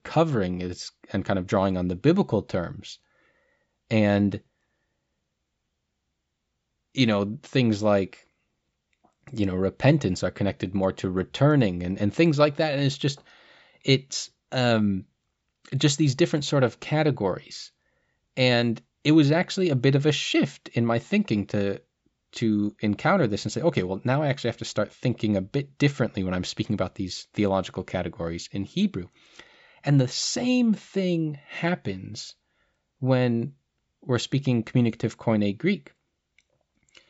covering is, and kind of drawing on the biblical terms and you know things like you know repentance are connected more to returning and and things like that and it's just it's um just these different sort of categories and it was actually a bit of a shift in my thinking to to encounter this and say, okay, well now I actually have to start thinking a bit differently when I'm speaking about these theological categories in Hebrew, and the same thing happens when we're speaking communicative Koine Greek,